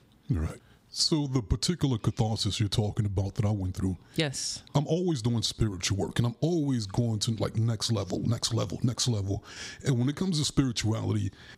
right so the particular catharsis you're talking about that i went through yes i'm always doing spiritual work and i'm always going to like next level next level next level and when it comes to spirituality